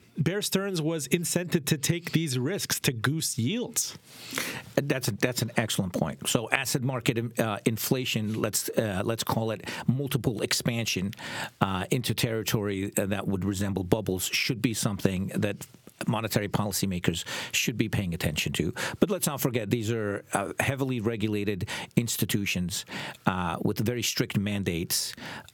Bear Stearns was incented to take these risks to goose yields. That's a, that's an excellent point. So, asset market uh, inflation, let's uh, let's call it multiple expansion uh, into territory that would resemble bubbles, should be something that monetary policymakers should be paying attention to. But let's not forget these are uh, heavily regulated institutions. Uh, with very strict mandates.